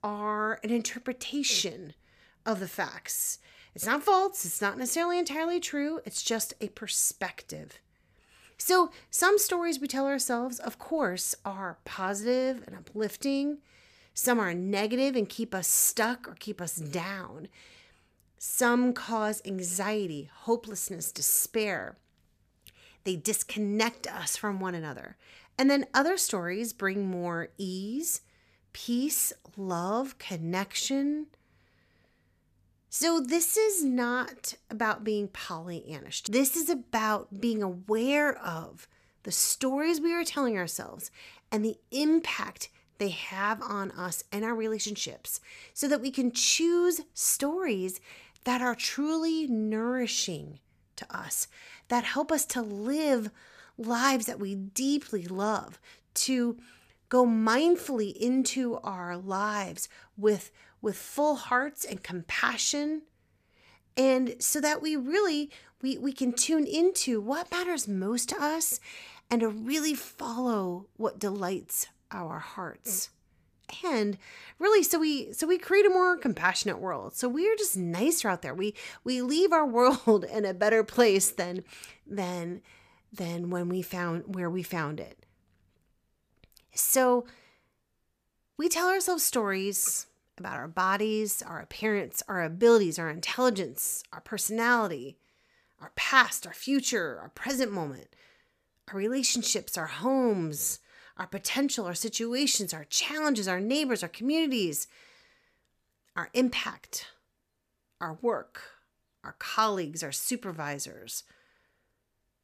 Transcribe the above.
are an interpretation of the facts it's not false it's not necessarily entirely true it's just a perspective so some stories we tell ourselves of course are positive and uplifting some are negative and keep us stuck or keep us down some cause anxiety, hopelessness, despair. They disconnect us from one another. And then other stories bring more ease, peace, love, connection. So, this is not about being polyannished. This is about being aware of the stories we are telling ourselves and the impact they have on us and our relationships so that we can choose stories that are truly nourishing to us that help us to live lives that we deeply love to go mindfully into our lives with, with full hearts and compassion and so that we really we, we can tune into what matters most to us and to really follow what delights our hearts and really so we so we create a more compassionate world so we are just nicer out there we we leave our world in a better place than than than when we found where we found it so we tell ourselves stories about our bodies our appearance our abilities our intelligence our personality our past our future our present moment our relationships our homes our potential, our situations, our challenges, our neighbors, our communities, our impact, our work, our colleagues, our supervisors,